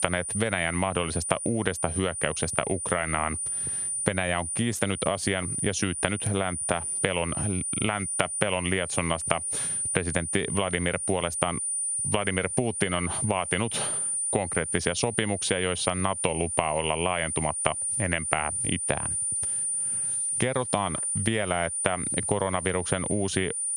Venäjän mahdollisesta uudesta hyökkäyksestä Ukrainaan. Venäjä on kiistänyt asian ja syyttänyt länttä pelon, läntä pelon lietsonnasta. Presidentti Vladimir puolestaan Vladimir Putin on vaatinut konkreettisia sopimuksia, joissa NATO lupaa olla laajentumatta enempää itään. Kerrotaan vielä, että koronaviruksen uusi